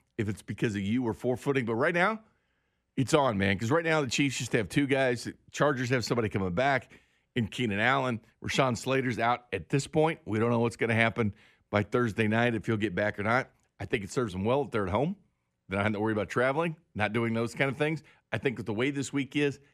if it's because of you or four footing. But right now, it's on, man. Cause right now the Chiefs just have two guys. Chargers have somebody coming back in Keenan Allen. Rashawn Slater's out at this point. We don't know what's gonna happen by Thursday night, if he'll get back or not. I think it serves them well that they're at home then I had to worry about traveling, not doing those kind of things. I think that the way this week is